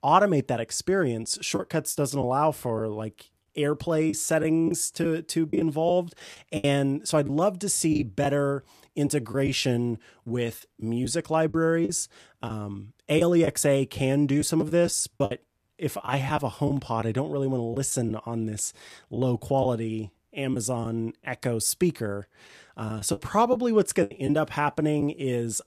automate that experience? Shortcuts doesn't allow for like, airplay settings to, to be involved and so i'd love to see better integration with music libraries um, alexa can do some of this but if i have a home pod i don't really want to listen on this low quality amazon echo speaker uh, so probably what's going to end up happening is